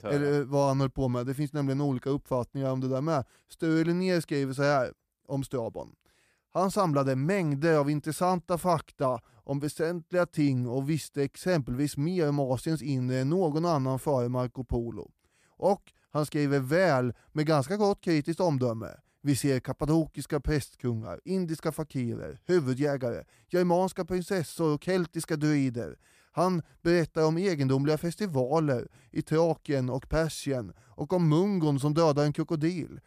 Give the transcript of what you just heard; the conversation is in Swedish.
eller vad han höll på med. Det finns nämligen olika uppfattningar om det där med. stö eller ner, skriver så här, om Straubon. Han samlade mängder av intressanta fakta om väsentliga ting och visste exempelvis mer om Asiens inre än någon annan före Marco Polo. Och han skrev väl, med ganska kort kritiskt omdöme, vi ser kapadokiska prästkungar, indiska fakirer, huvudjägare, germanska prinsessor och keltiska druider. Han berättar om egendomliga festivaler i Trakien och Persien och om mungon som dödar en krokodil.